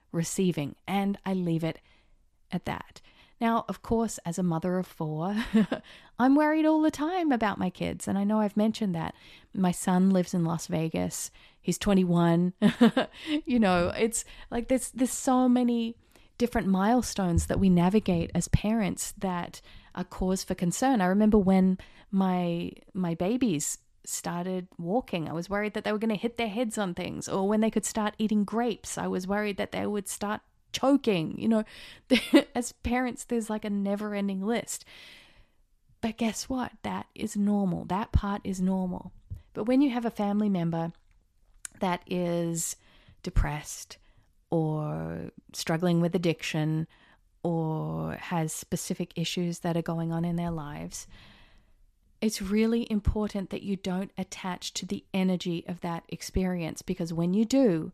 receiving. And I leave it at that. Now, of course, as a mother of four, I'm worried all the time about my kids. And I know I've mentioned that my son lives in Las Vegas. He's 21. you know, it's like there's there's so many different milestones that we navigate as parents that are cause for concern. I remember when my my babies started walking. I was worried that they were gonna hit their heads on things or when they could start eating grapes. I was worried that they would start choking, you know. as parents, there's like a never-ending list. But guess what? That is normal. That part is normal. But when you have a family member, that is depressed or struggling with addiction or has specific issues that are going on in their lives. It's really important that you don't attach to the energy of that experience because when you do,